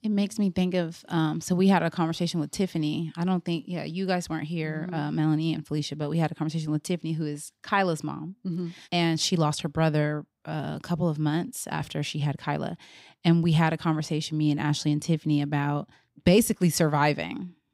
It makes me think of. um So we had a conversation with Tiffany. I don't think. Yeah, you guys weren't here, mm-hmm. uh, Melanie and Felicia. But we had a conversation with Tiffany, who is Kyla's mom, mm-hmm. and she lost her brother. Uh, a couple of months after she had kyla and we had a conversation me and ashley and tiffany about basically surviving